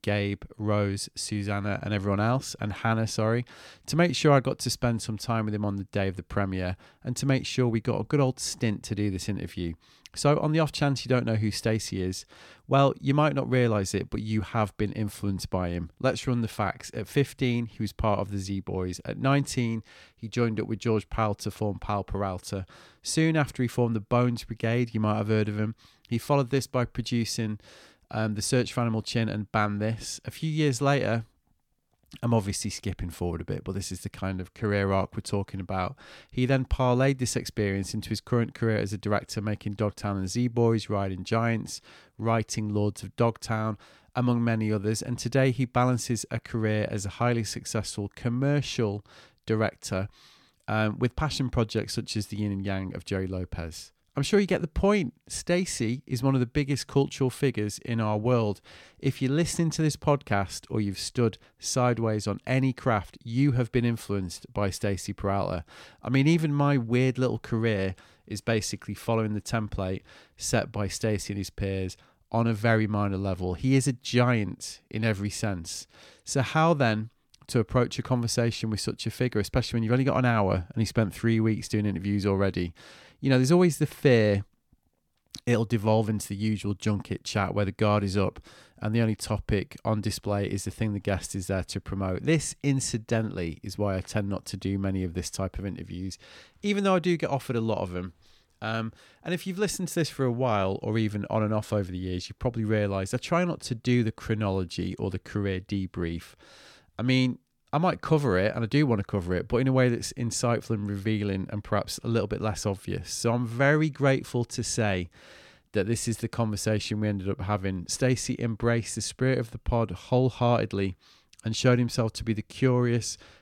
gabe rose susanna and everyone else and hannah sorry to make sure i got to spend some time with him on the day of the premiere and to make sure we got a good old stint to do this interview so, on the off chance you don't know who Stacy is, well, you might not realise it, but you have been influenced by him. Let's run the facts. At 15, he was part of the Z Boys. At 19, he joined up with George Powell to form Powell Peralta. Soon after, he formed the Bones Brigade. You might have heard of him. He followed this by producing um, The Search for Animal Chin and banned this. A few years later, I'm obviously skipping forward a bit, but this is the kind of career arc we're talking about. He then parlayed this experience into his current career as a director, making Dogtown and Z Boys, riding Giants, writing Lords of Dogtown, among many others. And today he balances a career as a highly successful commercial director um, with passion projects such as the Yin and Yang of Jerry Lopez i'm sure you get the point stacy is one of the biggest cultural figures in our world if you're listening to this podcast or you've stood sideways on any craft you have been influenced by stacy peralta i mean even my weird little career is basically following the template set by stacy and his peers on a very minor level he is a giant in every sense so how then to approach a conversation with such a figure especially when you've only got an hour and he spent three weeks doing interviews already you know, there's always the fear it'll devolve into the usual junket chat where the guard is up, and the only topic on display is the thing the guest is there to promote. This, incidentally, is why I tend not to do many of this type of interviews, even though I do get offered a lot of them. Um, and if you've listened to this for a while, or even on and off over the years, you probably realise I try not to do the chronology or the career debrief. I mean. I might cover it and I do want to cover it but in a way that's insightful and revealing and perhaps a little bit less obvious. So I'm very grateful to say that this is the conversation we ended up having. Stacy embraced the spirit of the pod wholeheartedly and showed himself to be the curious,